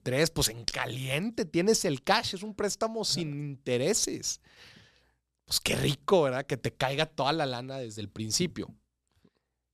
3, pues en caliente tienes el cash, es un préstamo sin intereses. Pues qué rico, ¿verdad? Que te caiga toda la lana desde el principio.